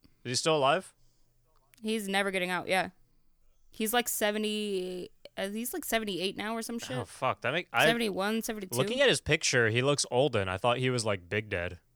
Is he still alive? He's never getting out, yeah. He's like seventy he's like seventy eight now or some shit. Oh fuck, that makes seventy one, seventy two. Looking at his picture, he looks old, and I thought he was like big dead.